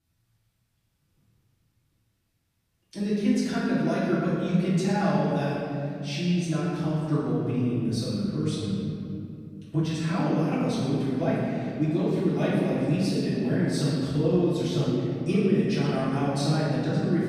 and the kids kind of like her but you can tell that she's not comfortable being this other person which is how a lot of us go through life. We go through life like Lisa did, wearing some clothes or some image on our outside that doesn't